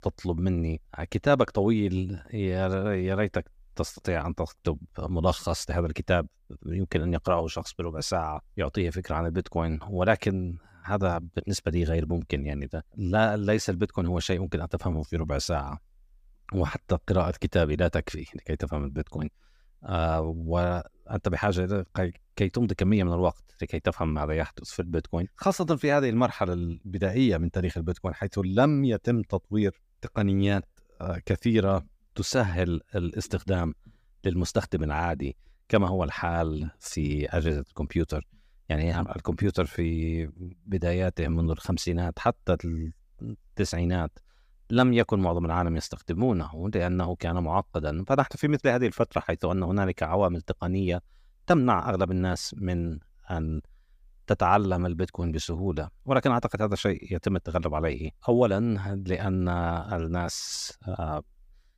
تطلب مني كتابك طويل يا ياري تستطيع أن تكتب ملخص لهذا الكتاب يمكن أن يقرأه شخص بربع ساعة يعطيه فكرة عن البيتكوين، ولكن هذا بالنسبة لي غير ممكن يعني ده. لا ليس البيتكوين هو شيء ممكن أن تفهمه في ربع ساعة. وحتى قراءة كتابي لا تكفي لكي تفهم البيتكوين. آه و انت بحاجه كي تمضي كميه من الوقت لكي تفهم ماذا يحدث في البيتكوين، خاصه في هذه المرحله البدائيه من تاريخ البيتكوين حيث لم يتم تطوير تقنيات كثيره تسهل الاستخدام للمستخدم العادي كما هو الحال في اجهزه الكمبيوتر، يعني الكمبيوتر في بداياته منذ الخمسينات حتى التسعينات لم يكن معظم العالم يستخدمونه لانه كان معقدا، فنحن في مثل هذه الفتره حيث ان هنالك عوامل تقنيه تمنع اغلب الناس من ان تتعلم البيتكوين بسهوله، ولكن اعتقد هذا الشيء يتم التغلب عليه، اولا لان الناس